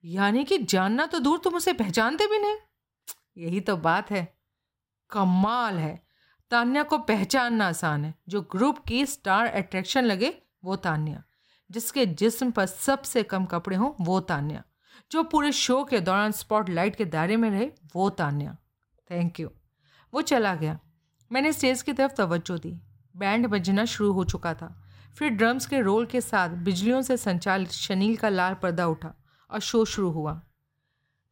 यानी कि जानना तो दूर तुम उसे पहचानते भी नहीं यही तो बात है कमाल है तानिया को पहचानना आसान है जो ग्रुप की स्टार एट्रैक्शन लगे वो तानिया जिसके जिस्म पर सबसे कम कपड़े हों वो तानिया जो पूरे शो के दौरान स्पॉट लाइट के दायरे में रहे वो तानिया थैंक यू वो चला गया मैंने स्टेज की तरफ तवज्जो दी बैंड बजना शुरू हो चुका था फिर ड्रम्स के रोल के साथ बिजलियों से संचालित शनील का लाल पर्दा उठा और शो शुरू हुआ